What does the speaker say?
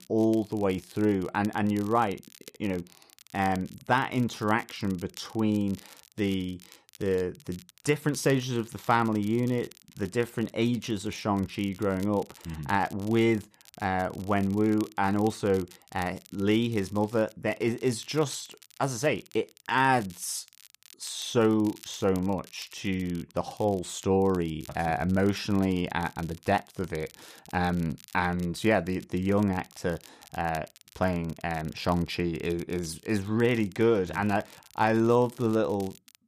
all the way through. And and you're right, you know, um, that interaction between the the the different stages of the family unit, the different ages of Shang Chi growing up mm-hmm. uh, with uh, Wenwu and also uh, Li, his mother, that is, is just, as I say, it adds so so much to the whole story uh, emotionally and, and the depth of it um and yeah the the young actor uh playing um is, is is really good and i i love the little